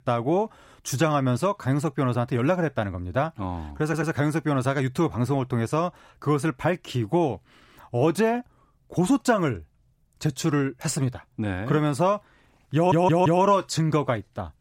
주장하면서 강영석 변호사한테 연락을 했다는 겁니다. 어. 그래서 강영석 변호사가 유튜브 방송을 통해서 그것을 밝히고 어제 고소장을 제출을 했습니다. 네. 그러면서 여러 증거가 있다.